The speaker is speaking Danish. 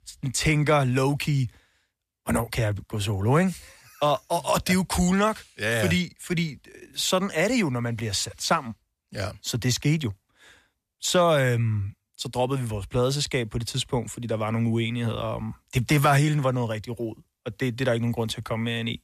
t- tænker og hvornår kan jeg gå solo, ikke? Og, og, og det er jo cool nok, yeah, yeah. Fordi, fordi sådan er det jo, når man bliver sat sammen. Yeah. Så det skete jo. Så, øh, så droppede vi vores pladeseskab på det tidspunkt, fordi der var nogle uenigheder. Og det, det var hele var noget rigtig rod, og det, det der er der ikke nogen grund til at komme mere ind i.